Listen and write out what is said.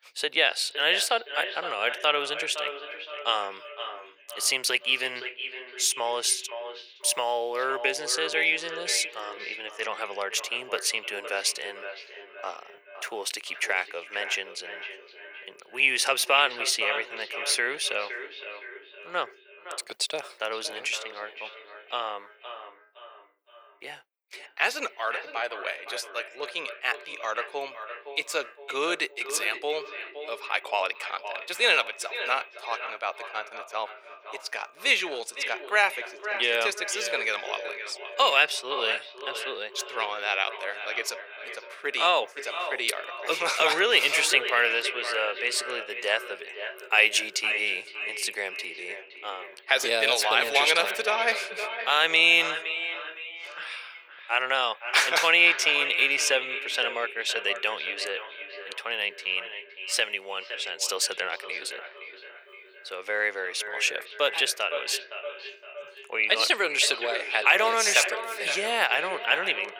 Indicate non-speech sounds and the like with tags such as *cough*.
said yes, and I just thought I, I don't know, I thought it was interesting um. It seems like even smallest, smaller businesses are using this. Um, even if they don't have a large team, but seem to invest in uh, tools to keep track of mentions. And, and we use HubSpot, and we see everything that comes through. So, no, it's good stuff. Thought it was an yeah. interesting article. Um, yeah, as an article. By the way, just like looking at the article, it's a good example of high quality content. Just in and of itself. Not talking about the content itself. It's got visuals. It's got graphics. It's got yeah. statistics. This is going to get them a lot of links. Oh, absolutely, absolutely. Just throwing that out there. Like it's a, it's a pretty. Oh. it's a pretty article. *laughs* a really interesting part of this was uh, basically the death of IGTV, Instagram TV. Um, Has it yeah, been alive been long enough to die? *laughs* I mean, I don't know. In 2018, 87 percent of marketers said they don't use it, In 2019, 71 percent still said they're not going to use it so a very very small shift but right. just thought it was you i just never from? understood why it had to i don't be a understand. separate thing. yeah i don't i don't even